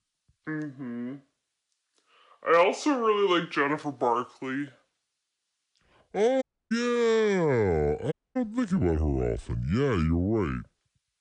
mm-hmm i also really like jennifer barkley oh yeah don't think about her often yeah you're right